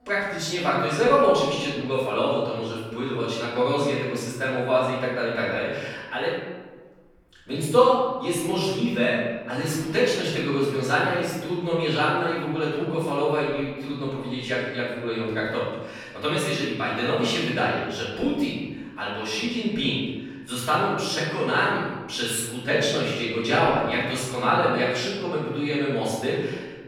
Praktycznie wartość zerową. Oczywiście, długofalowo to może wpływać na korozję tego systemu władzy, i tak dalej, tak dalej, ale więc to jest możliwe, ale skuteczność tego rozwiązania jest trudno mierzalna i w ogóle długofalowa, i, nie, i trudno powiedzieć, jak, jak w ogóle ją traktować. Natomiast, jeżeli Bidenowi się wydaje, że Putin albo Xi Jinping zostaną przekonani przez skuteczność jego działań, jak doskonale, jak szybko my budujemy mosty.